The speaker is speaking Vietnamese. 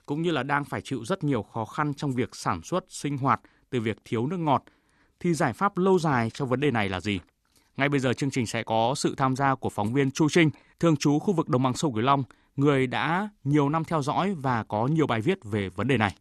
cũng như là đang phải chịu rất nhiều khó khăn trong việc sản xuất, sinh hoạt từ việc thiếu nước ngọt. thì giải pháp lâu dài cho vấn đề này là gì? ngay bây giờ chương trình sẽ có sự tham gia của phóng viên Chu Trinh, thường trú khu vực đồng bằng sông Cửu Long, người đã nhiều năm theo dõi và có nhiều bài viết về vấn đề này.